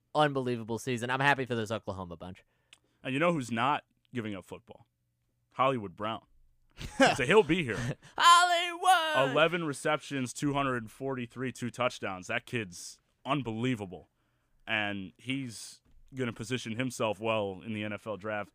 unbelievable season. I'm happy for this Oklahoma bunch. And you know who's not giving up football? Hollywood Brown. so he'll be here. Hollywood eleven receptions, two hundred and forty-three, two touchdowns. That kid's unbelievable. And he's gonna position himself well in the NFL draft